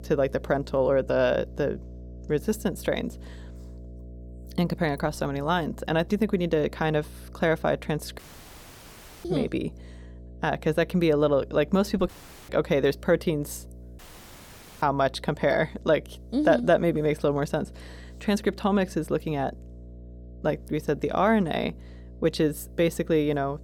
to like the parental or the the Resistant strains and comparing across so many lines. And I do think we need to kind of clarify transcriptomics maybe, because uh, that can be a little like most people can like, okay, there's proteins, how much compare? Like, mm-hmm. that, that maybe makes a little more sense. Transcriptomics is looking at, like we said, the RNA, which is basically, you know,